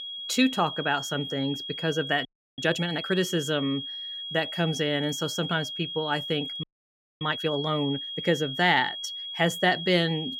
to talk about some things because of that judgment and that criticism that comes in. And so sometimes people, I think, might feel alone because of that. Has that been